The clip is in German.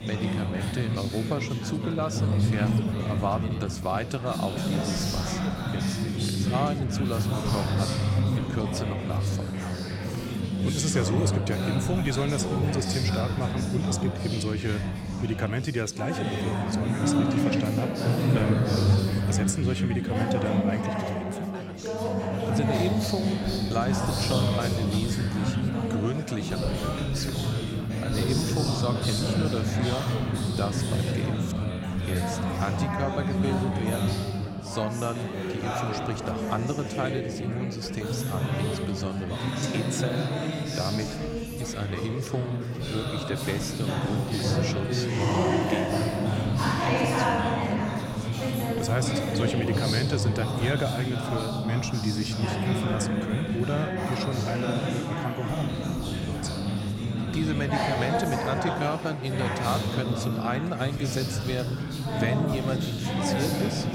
Medikamente in Europa schon zugelassen, und wir erwarten, dass weitere auch dieses, was. Jetzt in den USA eine Zulassung bekommen hat, in Kürze noch nachfolgen. Nun ist es ja so, es gibt ja Impfungen, die sollen das Immunsystem stark machen und es gibt eben solche Medikamente, die das Gleiche bewirken sollen, wenn ich Sie richtig verstanden habe. Ähm, ersetzen solche Medikamente dann eigentlich auch eine Impfung? Also eine Impfung leistet schon eine wesentlich gründlichere Prävention. Eine Impfung sorgt ja nicht nur dafür, dass beim Geimpften jetzt Antikörper gebildet werden sondern die Impfung spricht auch andere Teile des Immunsystems an, insbesondere die T-Zellen. Damit ist eine Impfung wirklich der beste und gründlichste Schutz, den man gegen die Infektion haben kann. Das heißt, solche Medikamente sind dann eher geeignet für Menschen, die sich nicht impfen lassen können oder die schon eine Erkrankung haben an Covid-19. Diese Medikamente mit Antikörpern in der Tat können zum einen eingesetzt werden, wenn jemand infiziert ist.